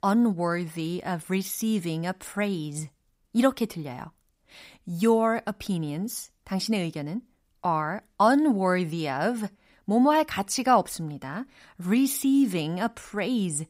unworthy of receiving a praise' 이렇게 들려요. 'Your opinions 당신의 의견은 are unworthy of...' 뭐뭐 할 가치가 없습니다. receiving a praise.